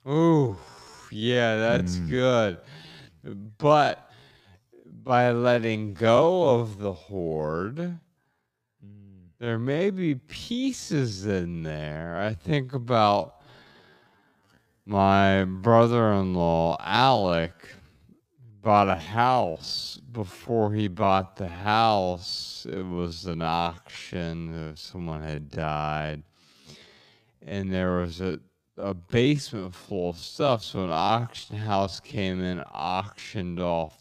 Ooh, yeah, that's mm. good. But by letting go of the hoard, there may be pieces in there. I think about my brother-in-law Alec. Bought a house before he bought the house. It was an auction. Someone had died, and there was a, a basement full of stuff. So, an auction house came in, auctioned off